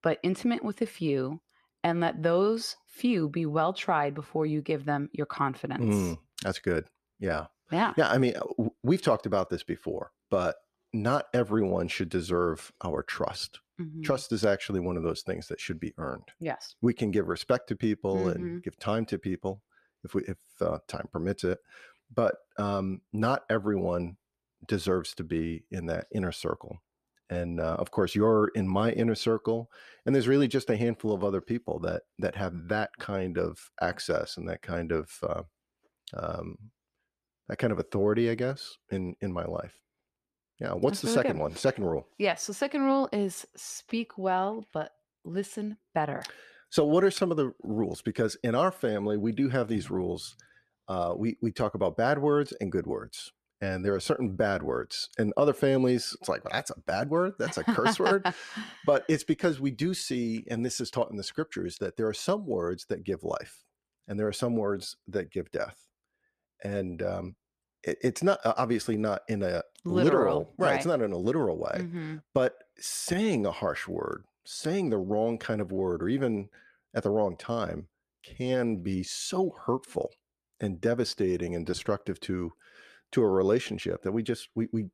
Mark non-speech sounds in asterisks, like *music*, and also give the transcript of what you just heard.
but intimate with a few, and let those few be well tried before you give them your confidence. Mm, that's good. Yeah. Yeah. Yeah. I mean, we've talked about this before, but not everyone should deserve our trust. Mm-hmm. Trust is actually one of those things that should be earned. Yes. We can give respect to people mm-hmm. and give time to people if, we, if uh, time permits it, but um, not everyone deserves to be in that inner circle. And uh, of course, you're in my inner circle, and there's really just a handful of other people that that have that kind of access and that kind of uh, um that kind of authority, I guess, in in my life. Yeah. What's That's the really second good. one? Second rule? Yes. Yeah, so, second rule is speak well, but listen better. So, what are some of the rules? Because in our family, we do have these rules. Uh, we we talk about bad words and good words. And there are certain bad words, and other families. It's like that's a bad word, that's a curse word, *laughs* but it's because we do see, and this is taught in the scriptures, that there are some words that give life, and there are some words that give death. And um, it, it's not uh, obviously not in a literal, literal right? right; it's not in a literal way, mm-hmm. but saying a harsh word, saying the wrong kind of word, or even at the wrong time, can be so hurtful and devastating and destructive to to a relationship that we just we, we